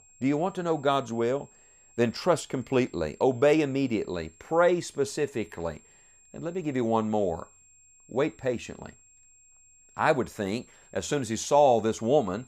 Do you want to know God's will? Then trust completely. Obey immediately, pray specifically. And let me give you one more. Wait patiently. I would think, as soon as he saw this woman